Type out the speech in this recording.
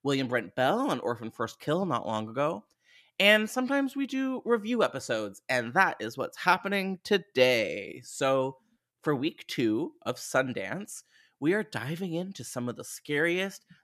William Brent Bell on Orphan First Kill not long ago. And sometimes we do review episodes, and that is what's happening today. So, for week two of Sundance, we are diving into some of the scariest,